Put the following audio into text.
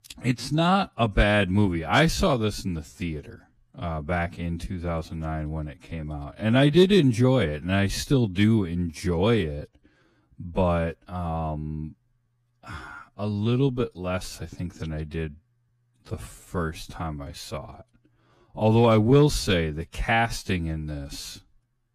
it's not a bad movie. I saw this in the theater uh, back in 2009 when it came out, and I did enjoy it, and I still do enjoy it, but um, a little bit less, I think, than I did the first time I saw it. Although I will say the casting in this